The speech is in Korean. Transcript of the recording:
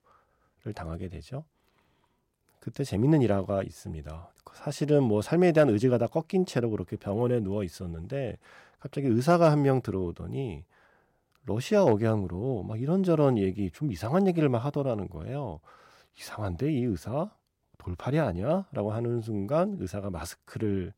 당하게 되죠. 그때 재밌는 일화가 있습니다. 사실은 뭐 삶에 대한 의지가 다 꺾인 채로 그렇게 병원에 누워 있었는데 갑자기 의사가 한명 들어오더니 러시아 억양으로 막 이런저런 얘기 좀 이상한 얘기를 막 하더라는 거예요. 이상한데 이 의사 돌팔이 아니야?라고 하는 순간 의사가 마스크를